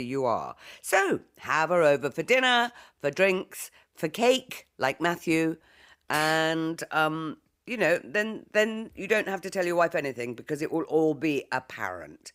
you are. So have her over for dinner, for drinks, for cake, like Matthew. And, um, you know, then, then you don't have to tell your wife anything because it will all be apparent.